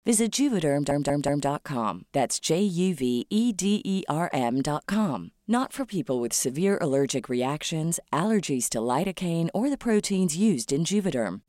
visit juvederm.com. That's J U V E D E R M.com. Not for people with severe allergic reactions, allergies to lidocaine, or the proteins used in juvederm.